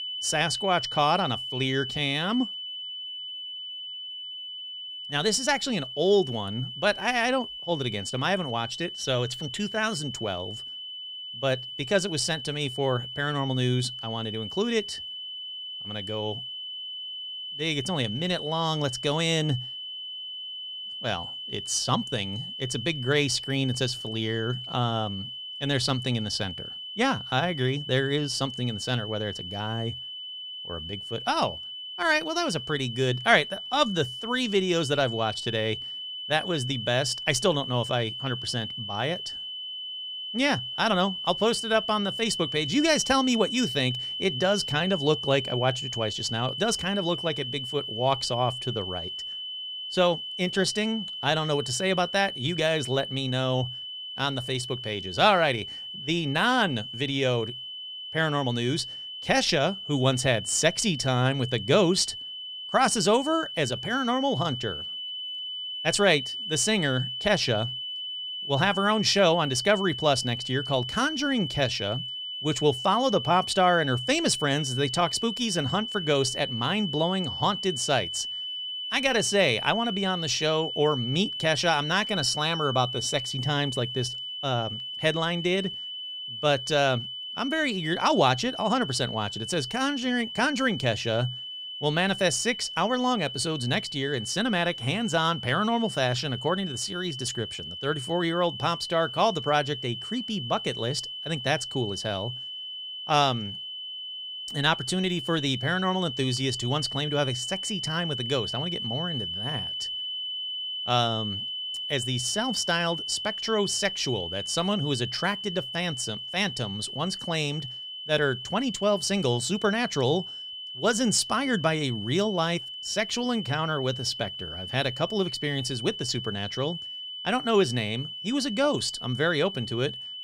Sasquatch caught on a FLIR cam. Now, this is actually an old one, but I, I don't hold it against him. I haven't watched it, so it's from 2012. But because it was sent to me for paranormal news, I wanted to include it. I'm going to go big. It's only a minute long. Let's go in. Well, it's something. It's a big gray screen. It says FLIR, um, and there's something in the center. Yeah, I agree. There is something in the center, whether it's a guy. Or a Bigfoot. Oh, all right. Well, that was a pretty good. All right. Of the three videos that I've watched today, that was the best. I still don't know if I 100% buy it. Yeah, I don't know. I'll post it up on the Facebook page. You guys tell me what you think. It does kind of look like I watched it twice just now. It does kind of look like a Bigfoot walks off to the right. So interesting. I don't know what to say about that. You guys let me know on the Facebook pages. All righty. The non videoed paranormal news. Kesha, who once had sexy time with a ghost, crosses over as a paranormal hunter. That's right, the singer, Kesha, will have her own show on Discovery Plus next year called Conjuring Kesha, which will follow the pop star and her famous friends as they talk spookies and hunt for ghosts at mind blowing haunted sites. I gotta say, I wanna be on the show or meet Kesha. I'm not gonna slam her about the sexy times like this um, headline did, but. Uh, I'm very eager. I'll watch it. I'll hundred percent watch it. It says conjuring, conjuring Kesha will manifest six hour long episodes next year in cinematic, hands on paranormal fashion, according to the series description. The 34 year old pop star called the project a creepy bucket list. I think that's cool as hell. Um, an opportunity for the paranormal enthusiast who once claimed to have a sexy time with a ghost. I want to get more into that. Um as the self-styled spectrosexual that someone who is attracted to phantoms once claimed that her 2012 single supernatural was inspired by a real-life sexual encounter with a specter i've had a couple of experiences with the supernatural i don't know his name he was a ghost i'm very open to it